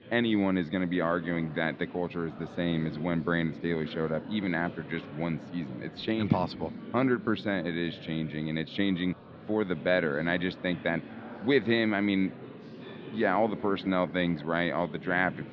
anyone is going to be arguing that the culture is the same as when brandon staley showed up even after just one season it's changing possible 100% it is changing and it's changing for the better and i just think that with him i mean yeah all the personnel things right all the draft and